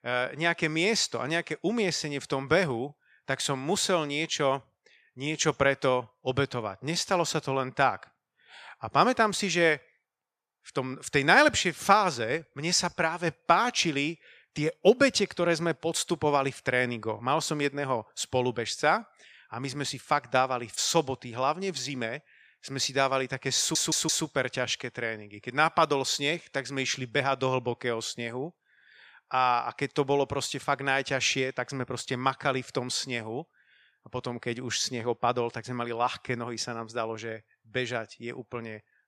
nejaké miesto a nejaké umiesenie v tom behu, tak som musel niečo Niečo preto obetovať. Nestalo sa to len tak. A pamätám si, že v, tom, v tej najlepšej fáze mne sa práve páčili tie obete, ktoré sme podstupovali v tréningoch. Mal som jedného spolubežca a my sme si fakt dávali v soboty, hlavne v zime, sme si dávali také super ťažké tréningy. Keď nápadol sneh, tak sme išli behať do hlbokého snehu a, a keď to bolo proste fakt najťažšie, tak sme proste makali v tom snehu. A potom, keď už sneh padol, tak sme mali ľahké nohy, sa nám zdalo, že bežať je úplne